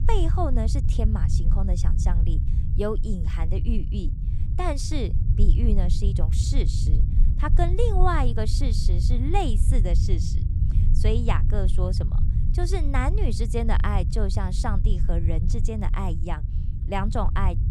背后呢是天马行空的想象力，有隐含的寓意。但是比喻呢是一种事实，它跟另外一个事实是类似的事实。所以雅各说什么？就是男女之间的爱，就像上帝和人之间的爱一样。两种爱